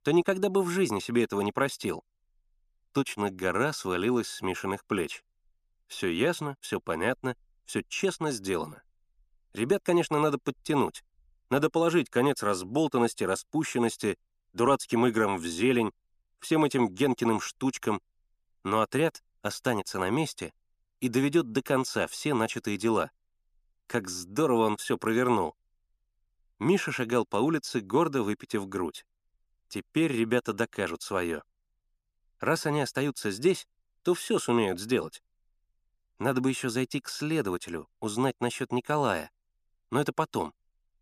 то никогда бы в жизни себе этого не простил. Точно гора свалилась с Мишиных плеч. Все ясно, все понятно, все честно сделано. Ребят, конечно, надо подтянуть. Надо положить конец разболтанности, распущенности, дурацким играм в зелень, всем этим Генкиным штучкам. Но отряд останется на месте и доведет до конца все начатые дела. Как здорово он все провернул. Миша шагал по улице, гордо выпитив грудь. Теперь ребята докажут свое. Раз они остаются здесь, то все сумеют сделать. Надо бы еще зайти к следователю, узнать насчет Николая. Но это потом.